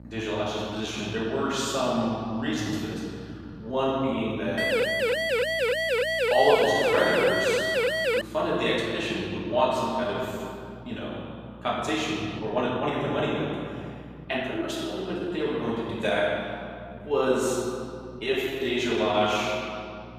de's La- De position there were some reasons for this. One being that all of his creditors, who funded the expedition, would want some kind of, you know, compensation or wanted would want to get their money back, and pretty much the only way that they were going to do that was if Desjardins,